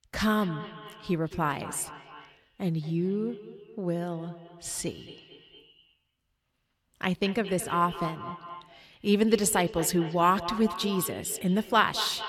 come he replies and you will see i think of this often. Even the disciples who walked with Jesus in the flesh